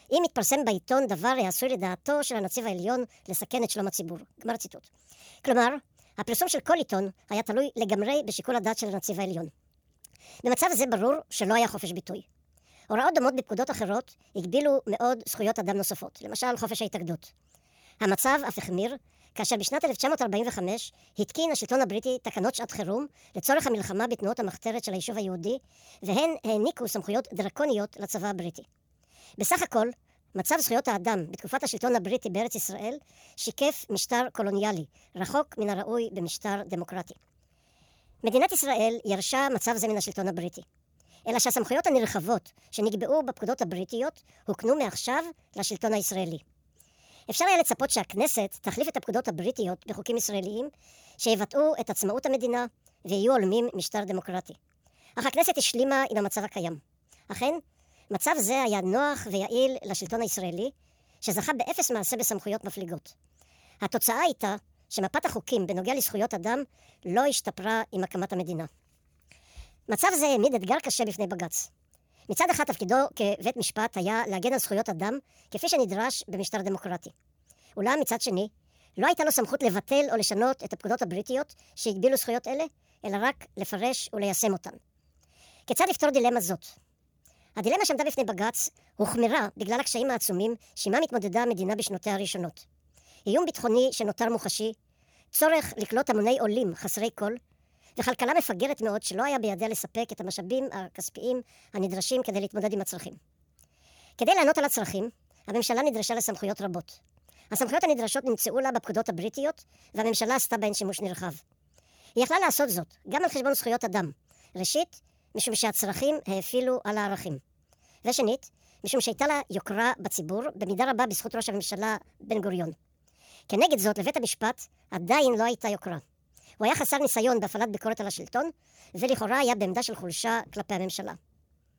אם יתפרסם בעיתון דבר העשוי לדעתו של הנציב העליון לסכן את שלום הציבור. גמר ציטוט. כלומר, הפרסום של כל עיתון היה תלוי לגמרי בשיקול הדעת של הנציב העליון. במצב זה ברור שלא היה חופש ביטוי. הוראות דומות בפקודות אחרות הגבילו מאוד זכויות אדם נוספות, למשל חופש ההתאגדות. המצב אף החמיר כאשר בשנת 1945 התקין השלטון הבריטי תקנות שעת חירום לצורך המלחמה בתנועות המחתרת של היישוב היהודי והן העניקו סמכויות דרקוניות לצבא הבריטי. בסך הכל, מצב זכויות האדם בתקופת השלטון הבריטי בארץ ישראל שיקף משטר קולוניאלי, רחוק מן הראוי במשטר דמוקרטי. מדינת ישראל ירשה מצב זה מן השלטון הבריטי. אלא שהסמכויות הנרחבות שנקבעו בפקודות הבריטיות הוקנו מעכשיו לשלטון הישראלי. אפשר היה לצפות שהכנסת תחליף את הפקודות הבריטיות בחוקים ישראליים שיבטאו את עצמאות המדינה ויהיו הולמים משטר דמוקרטי. אך הכנסת השלימה עם המצב הקיים. אכן, מצב זה היה נוח ויעיל לשלטון הישראלי, שזכה באפס מעשה בסמכויות מפליגות. התוצאה הייתה שמפת החוקים בנוגע לזכויות אדם לא השתפרה עם הקמת המדינה. מצב זה העמיד אתגר קשה בפני בג"ץ. מצד אחד, תפקידו כבית משפט היה להגן על זכויות אדם כפי שנדרש במשטר דמוקרטי. אולם מצד שני, לא הייתה לו סמכות לבטל או לשנות את הפקודות הבריטיות שהגבילו זכויות אלה, אלא רק לפרש וליישם אותן. כיצד לפתור דילמה זאת? הדילמה שעמדה בפני בג"ץ הוחמרה בגלל הקשיים העצומים שעימם התמודדה המדינה בשנותיה הראשונות. איום ביטחוני שנותר מוחשי, צורך לקלוט המוני עולים חסרי כול, וכלכלה מפגרת מאוד שלא היה בידיה לספק את המשאבים הכספיים הנדרשים כדי להתמודד עם הצרכים. כדי לענות על הצרכים, הממשלה נדרשה לסמכויות רבות. הסמכויות הנדרשות נמצאו לה בפקודות הבריטיות והממשלה עשתה בהן שימוש נרחב. היא יכלה לעשות זאת גם על חשבון זכויות אדם. ראשית, משום שהצרכים האפילו על הערכים. ושנית, משום שהייתה לה יוקרה בציבור במידה רבה בזכות ראש הממשלה בן גוריון. כנגד זאת, לבית המשפט עדיין לא הייתה יוקרה. הוא היה חסר ניסיון בהפעלת ביקורת על השלטון, ולכאורה היה בעמדה של חולשה כלפי הממשלה.